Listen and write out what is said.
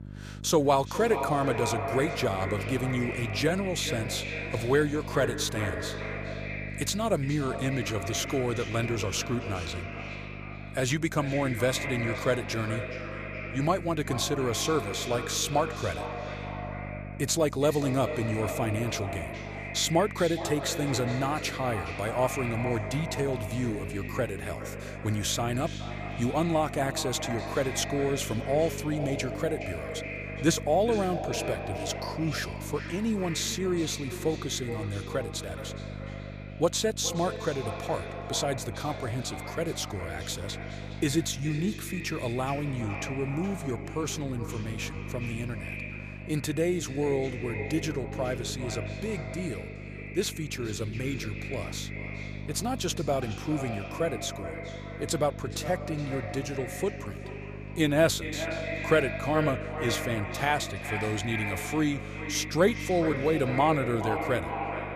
So while Credit Karma does a great job of giving you a general sense, of where your credit stands it's not a mirror image of the score that lenders are scrutinizing as you become more invested in your credit journey you might want to consider a service like smart credit. it's like leveling up in your financial game smart credit takes things a notch higher by offering a more detailed view of your credit health when you sign up. You unlock access to your credit scores from all three major credit bureaus. This all around perspective is crucial for anyone seriously focusing on their credit status. What sets Smart Credit apart, besides the comprehensive credit score access, is its unique feature allowing you to remove your personal information from the Internet. In today's world where digital privacy is a big deal, this feature is a major plus. It's not just about improving your credit score. It's about protecting your digital footprint. In essence, Credit Karma is fantastic for those needing a free, straightforward way to monitor their credit.